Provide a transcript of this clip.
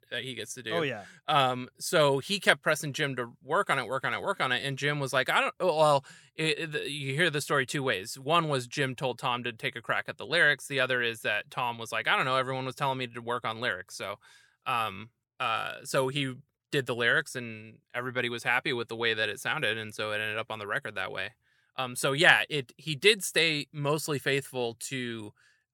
that he gets to do. Oh, yeah. Um, so he kept pressing Jim to work on it, work on it, work on it. And Jim was like, I don't, well, it, it, you hear the story two ways. One was Jim told Tom to take a crack at the lyrics. The other is that Tom was like, I don't know. Everyone was telling me to work on lyrics. so um, uh, So he did the lyrics and everybody was happy with the way that it sounded. And so it ended up on the record that way. Um, so yeah, it he did stay mostly faithful to